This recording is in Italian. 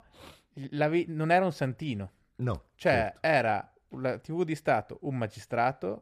la vi- non era un santino. No. Cioè, certo. era la TV di Stato, un magistrato,